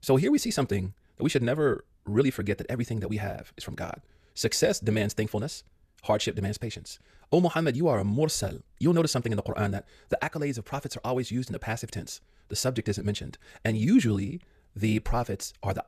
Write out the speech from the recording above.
So here we see something that we should never really forget: that everything that we have is from God. Success demands thankfulness. Hardship demands patience. O oh, Muhammad, you are a mursal. You'll notice something in the Quran that the accolades of prophets are always used in the passive tense. The subject isn't mentioned. And usually, the prophets are the